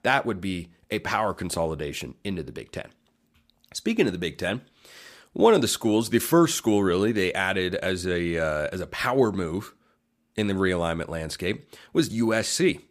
that would be a power consolidation into the Big Ten. Speaking of the Big Ten, one of the schools, the first school really they added as a uh, as a power move in the realignment landscape was USC.